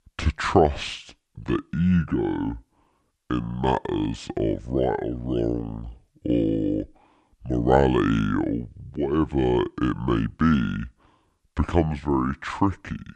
to trust the ego in matters of right or wrong or morality or whatever it may be becomes very tricky